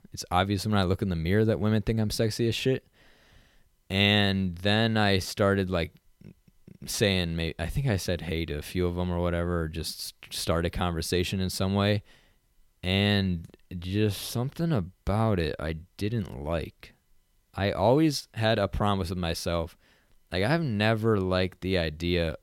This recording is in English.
It's obvious when I look in the mirror that women think I'm sexy as shit. And then I started like saying, maybe, I think I said hey to a few of them or whatever, or just start a conversation in some way. And just something about it, I didn't like. I always had a promise with myself. Like, I've never liked the idea